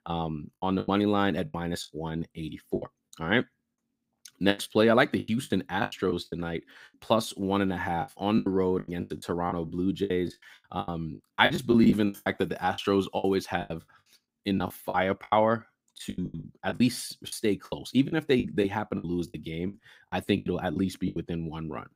um on the money line at minus 184 all right Next play, I like the Houston Astros tonight, plus one and a half on the road against the Toronto Blue Jays. Um, I just believe in the fact that the Astros always have enough firepower to at least stay close, even if they they happen to lose the game. I think it'll at least be within one run,